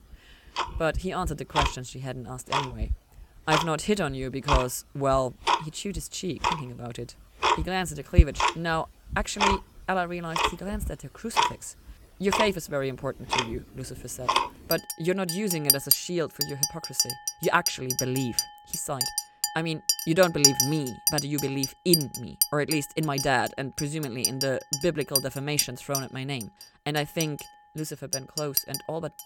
But he answered the questions she hadn't asked anyway. I've not hit on you because, well, he chewed his cheek, thinking about it. He glanced at the cleavage. Now, actually, Ella realized he glanced at her crucifix. Your faith is very important to you, Lucifer said, but you're not using it as a shield for your hypocrisy. You actually believe. He sighed. I mean, you don't believe me, but you believe in me, or at least in my dad, and presumably in the biblical defamations thrown at my name. And I think Lucifer bent close and all but